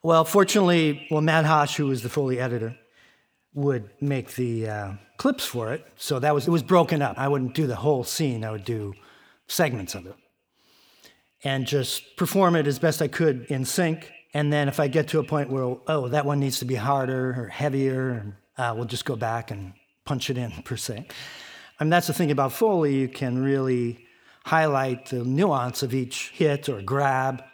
Well, fortunately, well, Madhosh, who was the Foley editor, would make the uh, clips for it. So that was it was broken up. I wouldn't do the whole scene. I would do segments of it. And just perform it as best I could in sync. And then, if I get to a point where, oh, that one needs to be harder or heavier, uh, we'll just go back and punch it in, per se. I and mean, that's the thing about Foley you can really highlight the nuance of each hit or grab